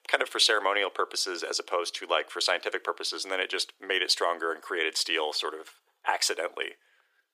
kind of for ceremonial purposes as opposed to like for scientific purposes, and then it just made it stronger and created steel sort of. Accidentally,